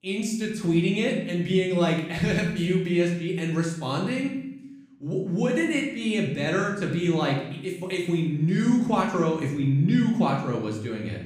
insta-tweeting it and being like "FU BSG" and responding. Wouldn't it be better to be like if if we knew Quattro if we knew Quattro was doing it